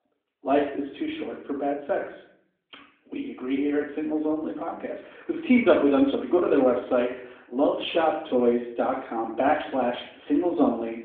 life is too short for bad sex. We agree here at Singles Only Podcast. We've teamed up with them. So if you go to their website, LoveShopToys.com backslash singles only,